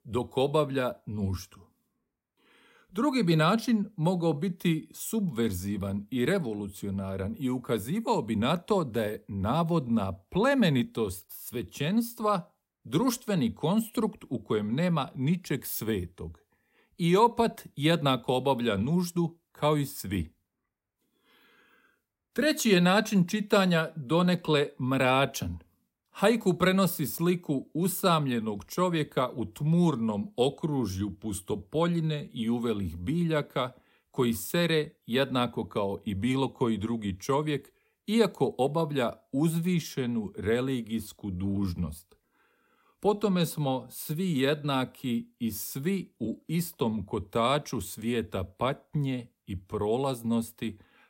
dok obavlja nuždu. Drugi bi način mogao biti subverzivan i revolucionaran i ukazivao bi na to da je navodna plemenitost svećenstva društveni konstrukt u kojem nema ničeg svetog i opat jednako obavlja nuždu kao i svi. Treći je način čitanja donekle mračan, Hajku prenosi sliku usamljenog čovjeka u tmurnom okružju pustopoljine i uvelih biljaka, koji sere jednako kao i bilo koji drugi čovjek, iako obavlja uzvišenu religijsku dužnost. Potome smo svi jednaki i svi u istom kotaču svijeta patnje i prolaznosti,